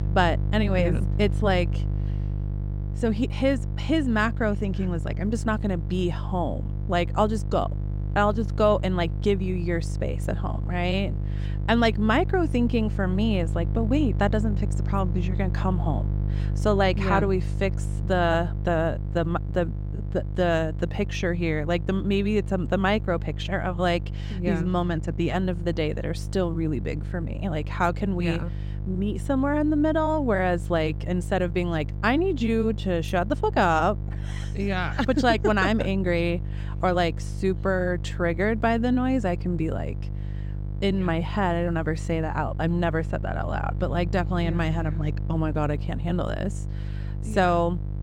But anyways, yeah. it's like so he his his macro thinking was like, I'm just not gonna be home. Like, I'll just go. I'll just go and like give you your space at home. Right. And like micro thinking for me is like, but wait, that doesn't fix the problem because you're going to come home so like yeah. how do we fix the the the the the the, the picture here like the, maybe it's a, the micro picture of like yeah. these moments at the end of the day that are still really big for me like how can we yeah. meet somewhere in the middle whereas like instead of being like i need you to shut the fuck up yeah which like when i'm angry or like super triggered by the noise i can be like in yeah. my head, I don't ever say that out. I've never said that out loud. But like definitely yeah. in my head, I'm like, oh, my God, I can't handle this. Yeah. So